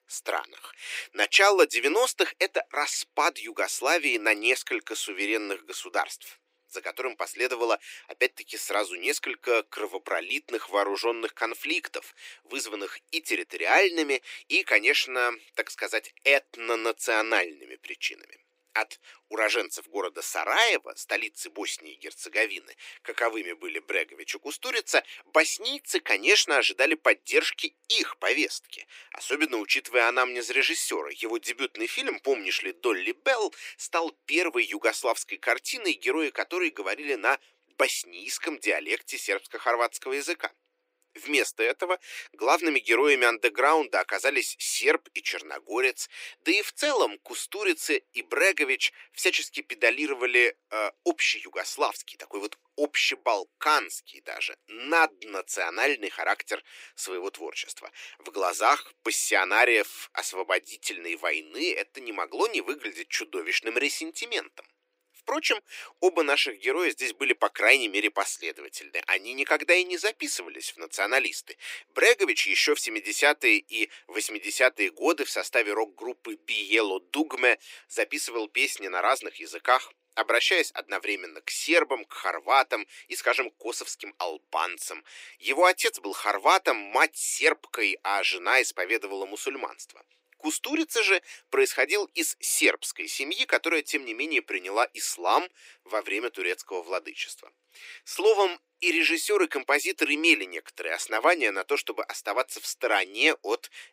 странах. Начало 90-х — это распад Югославии на несколько суверенных государств за которым последовало, опять-таки, сразу несколько кровопролитных вооруженных конфликтов, вызванных и территориальными, и, конечно, так сказать, этнонациональными причинами от уроженцев города Сараева, столицы Боснии и Герцеговины, каковыми были Брегович и Кустурица, боснийцы, конечно, ожидали поддержки их повестки. Особенно учитывая анамнез режиссера. Его дебютный фильм «Помнишь ли, Долли Белл» стал первой югославской картиной, герои которой говорили на боснийском диалекте сербско-хорватского языка. Вместо этого главными героями андеграунда оказались серб и черногорец, да и в целом Кустурицы и Брегович всячески педалировали э, общий югославский, такой вот общебалканский даже, наднациональный характер своего творчества. В глазах пассионариев освободительной войны это не могло не выглядеть чудовищным ресентиментом. Впрочем, оба наших героя здесь были по крайней мере последовательны. Они никогда и не записывались в националисты. Брегович еще в 70-е и 80-е годы в составе рок-группы «Биело Дугме» записывал песни на разных языках обращаясь одновременно к сербам, к хорватам и, скажем, к косовским албанцам. Его отец был хорватом, мать сербкой, а жена исповедовала мусульманство. Кустурица же происходил из сербской семьи, которая, тем не менее, приняла ислам во время турецкого владычества. Словом, и режиссеры, и композиторы имели некоторые основания на то, чтобы оставаться в стороне от